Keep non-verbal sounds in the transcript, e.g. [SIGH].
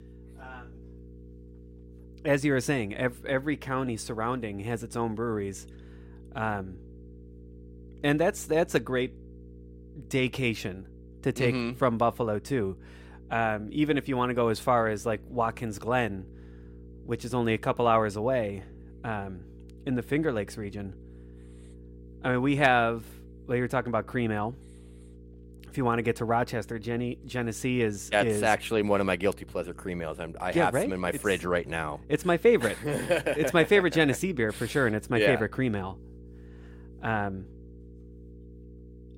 as you were saying, every, every county surrounding has its own breweries. Um, and that's that's a great daycation to take mm-hmm. from Buffalo, too. Um, even if you want to go as far as like Watkins Glen, which is only a couple hours away um, in the Finger Lakes region. I mean, we have, well, you were talking about Cream Ale. If you want to get to Rochester, Gen- Genesee is. That's is... actually one of my Guilty Pleasure cream ales. I yeah, have right? some in my it's, fridge right now. It's my favorite. [LAUGHS] it's my favorite Genesee beer for sure. And it's my yeah. favorite cream ale. Um,